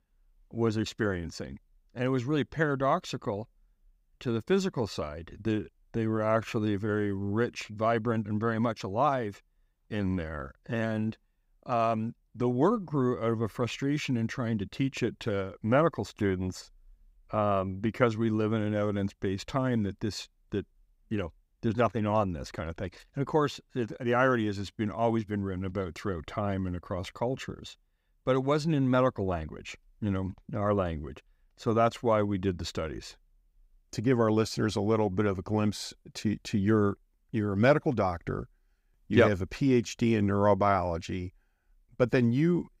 was experiencing. And it was really paradoxical to the physical side that they were actually very rich, vibrant, and very much alive in there. And, um, the work grew out of a frustration in trying to teach it to medical students um, because we live in an evidence-based time that this that you know, there's nothing on this kind of thing. And of course, the, the irony is it's been always been written about throughout time and across cultures. But it wasn't in medical language, you know our language. So that's why we did the studies. To give our listeners a little bit of a glimpse to, to your a medical doctor, you yep. have a PhD in neurobiology but then you